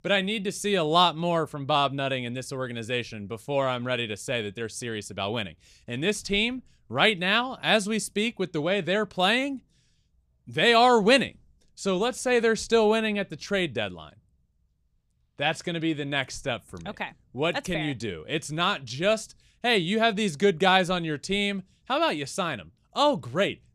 But I need to see a lot more from Bob Nutting and this organization before I'm ready to say that they're serious about winning. And this team, right now, as we speak with the way they're playing, they are winning. So let's say they're still winning at the trade deadline. That's going to be the next step for me. Okay. What That's can fair. you do? It's not just, hey, you have these good guys on your team. How about you sign them? Oh, great.